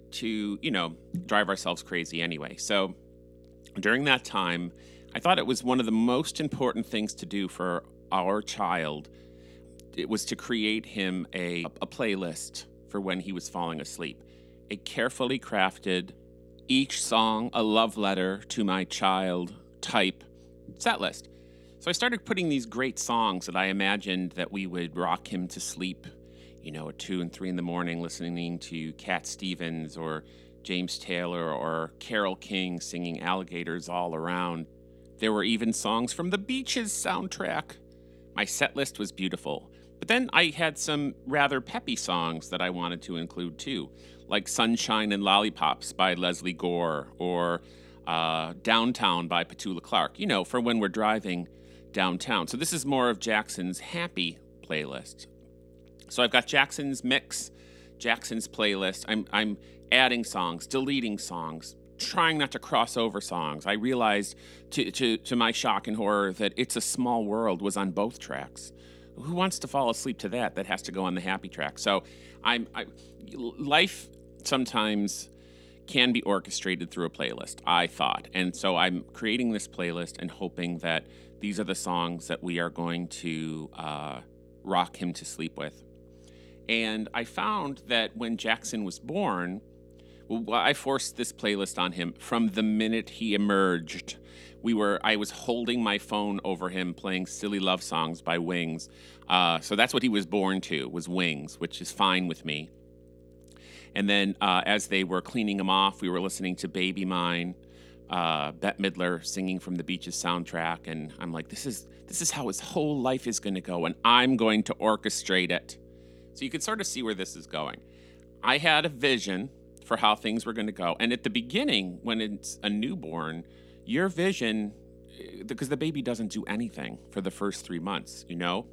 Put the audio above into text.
to you know drive ourselves crazy anyway so during that time I thought it was one of the most important things to do for our child. It was to create him a, a playlist for when he was falling asleep. a carefully crafted each song, a love letter to my child type set list. So I started putting these great songs that I imagined that we would rock him to sleep, you know, at two and three in the morning listening to Cat Stevens or James Taylor or Carol King singing alligators all around. There were even songs from the Beaches soundtrack. My set list was beautiful, but then I had some rather peppy songs that I wanted to include too, like "Sunshine and Lollipops" by Leslie Gore or uh, "Downtown" by Petula Clark. You know, for when we're driving downtown. So this is more of Jackson's happy playlist. So I've got Jackson's mix, Jackson's playlist. I'm I'm adding songs, deleting songs trying not to cross over songs i realized to, to, to my shock and horror that it's a small world was on both tracks who wants to fall asleep to that that has to go on the happy track so i'm I, life sometimes can be orchestrated through a playlist i thought and so i'm creating this playlist and hoping that these are the songs that we are going to uh, rock him to sleep with and i found that when jackson was born well, i forced this playlist on him from the minute he emerged we were, i was holding my phone over him playing silly love songs by wings uh, so that's what he was born to was wings which is fine with me and then uh, as they were cleaning him off we were listening to baby mine uh, bet midler singing from the beaches soundtrack and i'm like this is, this is how his whole life is going to go and i'm going to orchestrate it so you can sort of see where this is going i had a vision for how things were going to go and at the beginning when it's a newborn your vision because the baby doesn't do anything for the first three months you know